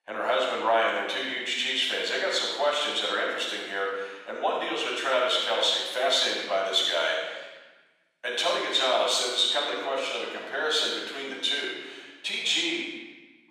and her husband, Ryan. They're two huge Chiefs fans. They got some questions that are interesting here. And one deals with Travis Kelsey, fascinated by this guy. And Tony Gonzalez, that was kind of the question of a comparison between the two. TG